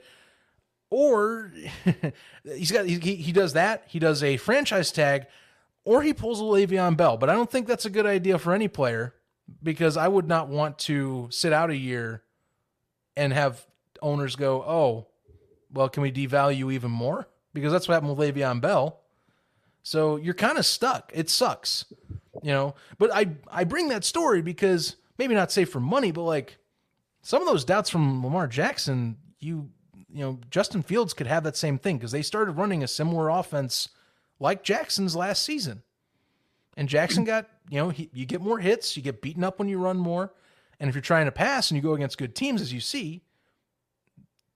or he's got he, he does that he does a franchise tag or he pulls a Le'Veon Bell, but I don't think that's a good idea for any player, because I would not want to sit out a year, and have owners go, "Oh, well, can we devalue even more?" Because that's what happened with Le'Veon Bell. So you're kind of stuck. It sucks, you know. But I I bring that story because maybe not safe for money, but like some of those doubts from Lamar Jackson, you you know, Justin Fields could have that same thing because they started running a similar offense like Jackson's last season and Jackson got you know he, you get more hits you get beaten up when you run more and if you're trying to pass and you go against good teams as you see